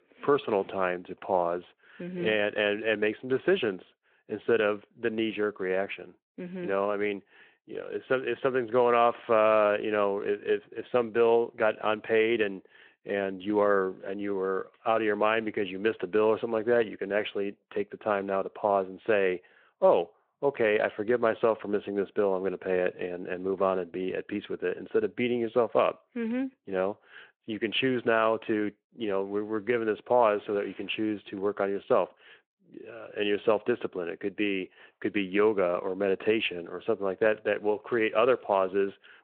personal time to pause mm-hmm. and and and make some decisions instead of the knee-jerk reaction mm-hmm. you know i mean you know, if, some, if something's going off, uh, you know, if if some bill got unpaid and and you are and you were out of your mind because you missed a bill or something like that, you can actually take the time now to pause and say, "Oh, okay, I forgive myself for missing this bill. I'm going to pay it and and move on and be at peace with it instead of beating yourself up." Mm-hmm. You know, so you can choose now to you know, we're, we're given this pause so that you can choose to work on yourself. Uh, and your self discipline. It could be, could be yoga or meditation or something like that that will create other pauses